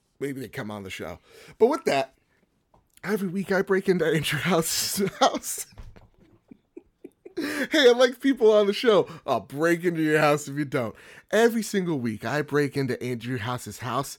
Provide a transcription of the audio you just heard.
Maybe they come on the show. But with that, every week I break into Andrew House's House house. Hey, I like people on the show. I'll break into your house if you don't. Every single week, I break into Andrew House's house